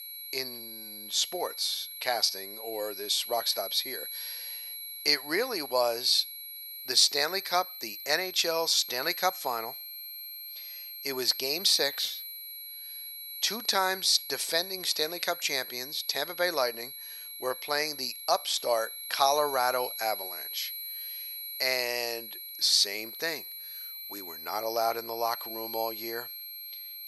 In sports casting or this Rock Stops here. It really was the Stanley Cup, the NHL Stanley Cup final. It was game six. Two times defending Stanley Cup champions, Tampa Bay Lightning, were playing the upstart Colorado Avalanche. And same thing. We were not allowed in the locker room all year.